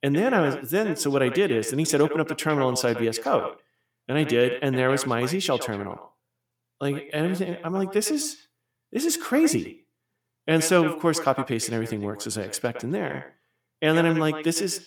And then I was then. So what I did is, and he said, "Open up the terminal inside VS Code," and I did, and there was my Z shell terminal, like everything. I'm like, "This is this is crazy!" And so of course, copy paste and everything works as I expect in there. And then I'm like, "This is